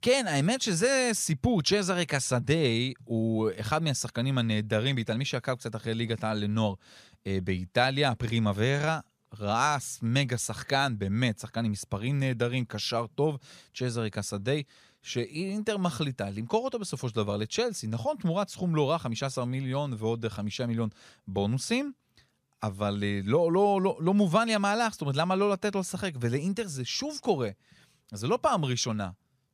כן, האמת שזה סיפור. צ'זר קסדה הוא אחד מהשחקנים הנהדרים באיטלמין שעקב קצת אחרי ליגת העל לנוער. באיטליה, פרימה ורה, רעס, מגה שחקן, באמת, שחקן עם מספרים נהדרים, קשר טוב, צ'זרי קסה שאינטר מחליטה למכור אותו בסופו של דבר לצ'לסי, נכון, תמורת סכום לא רע, 15 מיליון ועוד 5 מיליון בונוסים, אבל לא, לא, לא, לא מובן לי המהלך, זאת אומרת, למה לא לתת לו לשחק? ולאינטר זה שוב קורה, אז זה לא פעם ראשונה.